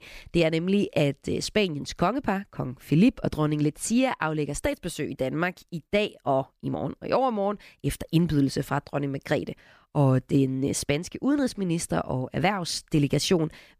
Det er nemlig, at Spaniens kongepar, kong Philip og dronning Letizia, aflægger statsbesøg i Danmark i dag og i morgen og i overmorgen efter indbydelse fra dronning Margrethe og den spanske udenrigsminister og erhvervsdelegation